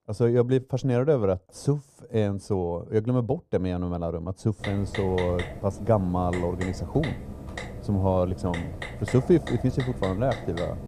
Alltså jag blir fascinerad över att SUF är en så, jag glömmer bort det med jämna mellanrum, att SUF är en så pass gammal organisation. som har liksom... För SUF finns ju fortfarande aktiva